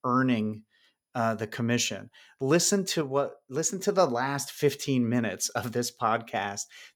earning uh, the commission listen to what listen to the last 15 minutes of this podcast